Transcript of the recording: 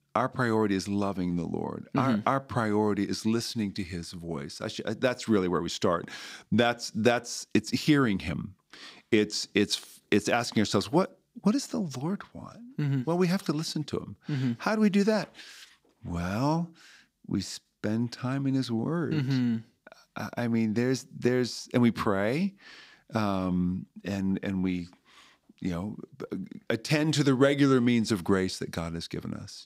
Our priority is loving the Lord. Mm-hmm. Our, our priority is listening to His voice. I sh- that's really where we start. That's that's—it's hearing Him. It's it's it's asking ourselves what what does the Lord want? Mm-hmm. Well, we have to listen to Him. Mm-hmm. How do we do that? Well, we spend time in His Word. Mm-hmm. I mean, there's, there's, and we pray, um, and and we, you know, attend to the regular means of grace that God has given us.